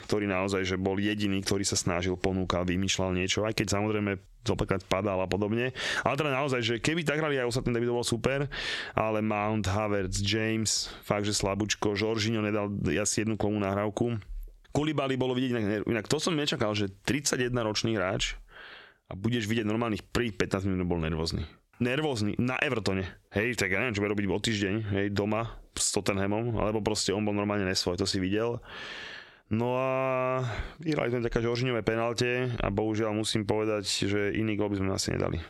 ktorý naozaj že bol jediný, ktorý sa snažil ponúkať, vymýšľal niečo, aj keď samozrejme zopakrát padal a podobne. Ale teda naozaj, že keby tak hrali aj ostatní, tak by to super. Ale Mount, Havertz, James, fakt, že slabúčko, Žoržiňo nedal asi jednu komu nahrávku. Kulibali bolo vidieť, inak, ner- inak, to som nečakal, že 31 ročný hráč a budeš vidieť normálnych pri 15 minút bol nervózny. Nervózny na Evertone. Hej, tak ja neviem, čo bude robiť o týždeň, hej, doma s Tottenhamom, alebo proste on bol normálne nesvoj, to si videl. No a Vyhrali sme taká žoržňové penalte a bohužiaľ musím povedať, že iný gol by sme asi nedali.